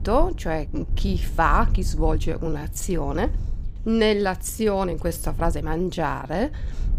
cioè chi fa, chi svolge un'azione. Nell'azione in questa frase è mangiare